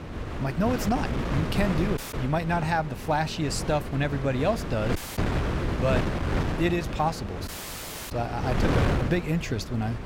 I'm like, no, it's not. You you can do it. You might not have the flashiest stuff when everybody else does, but it is possible. So I, I took a, a big interest when